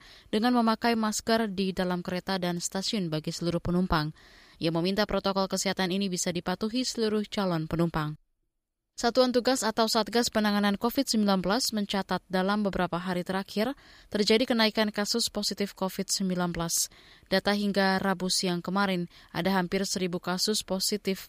dengan memakai masker di dalam kereta dan stasiun bagi seluruh penumpang. Ia meminta protokol kesehatan ini bisa dipatuhi seluruh calon penumpang. Satuan tugas atau satgas penanganan COVID-19 mencatat dalam beberapa hari terakhir terjadi kenaikan kasus positif COVID-19. Data hingga Rabu siang kemarin ada hampir 1.000 kasus positif